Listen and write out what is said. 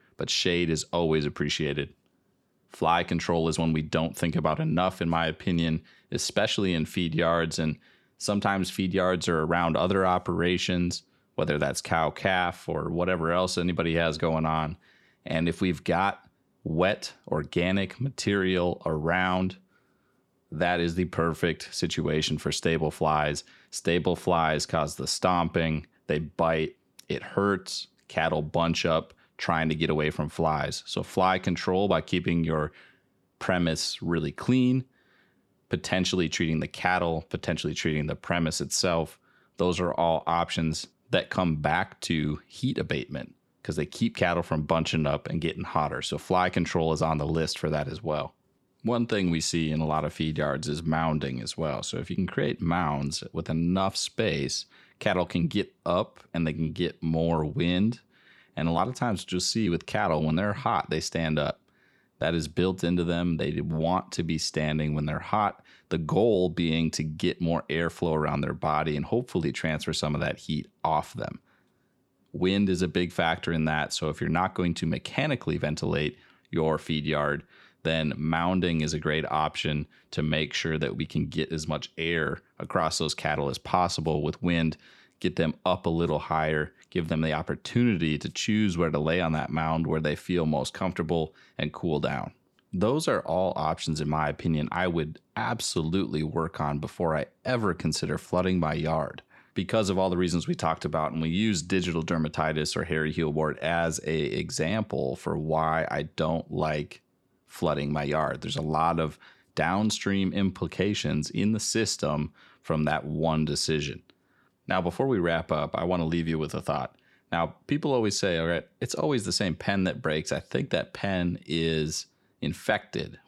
but shade is always appreciated fly control is when we don't think about enough in my opinion especially in feed yards and sometimes feed yards are around other operations whether that's cow calf or whatever else anybody has going on and if we've got wet organic material around that is the perfect situation for stable flies stable flies cause the stomping they bite it hurts cattle bunch up Trying to get away from flies. So, fly control by keeping your premise really clean, potentially treating the cattle, potentially treating the premise itself, those are all options that come back to heat abatement because they keep cattle from bunching up and getting hotter. So, fly control is on the list for that as well. One thing we see in a lot of feed yards is mounding as well. So, if you can create mounds with enough space, cattle can get up and they can get more wind. And a lot of times, you'll see with cattle, when they're hot, they stand up. That is built into them. They want to be standing when they're hot. The goal being to get more airflow around their body and hopefully transfer some of that heat off them. Wind is a big factor in that. So, if you're not going to mechanically ventilate your feed yard, then mounding is a great option to make sure that we can get as much air across those cattle as possible with wind get them up a little higher, give them the opportunity to choose where to lay on that mound where they feel most comfortable and cool down. Those are all options in my opinion I would absolutely work on before I ever consider flooding my yard because of all the reasons we talked about and we use digital dermatitis or hairy heel board as a example for why I don't like flooding my yard. There's a lot of downstream implications in the system from that one decision. Now, before we wrap up, I want to leave you with a thought. Now, people always say, all right, it's always the same pen that breaks. I think that pen is infected